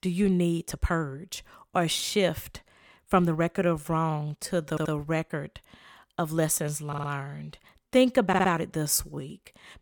do you need to purge or shift from the record of wrong to the record of lessons learned. Think about it this week